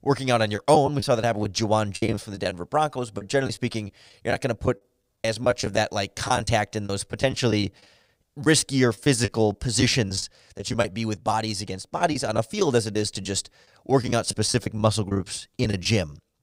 working out on your own. We saw that happen with Juwan James from the Denver Broncos, but generally speaking, you're not going to put as much of that like contact in those potentially riskier physical positions that you might be with bodies against bodies on a field as it is to just working out specific muscle groups in a gym.